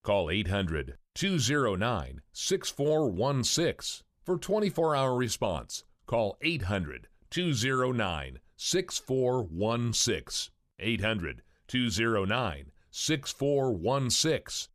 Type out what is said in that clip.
call 800-209-6416 for a 24-hour response. call 800-209-6416. 800-209-6416.